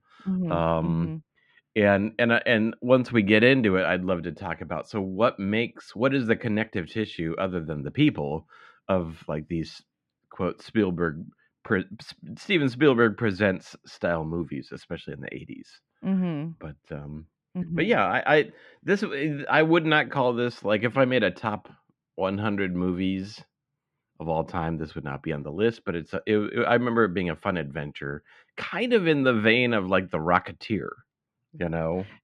Mm-hmm. Um, mm-hmm. And and and once we get into it, I'd love to talk about. So, what makes what is the connective tissue other than the people of like these quote Spielberg, pre, Steven Spielberg presents style movies, especially in the eighties. Mm-hmm. But um, mm-hmm. but yeah, I, I this I would not call this like if I made a top one hundred movies of all time, this would not be on the list. But it's a, it, it, I remember it being a fun adventure, kind of in the vein of like the Rocketeer you know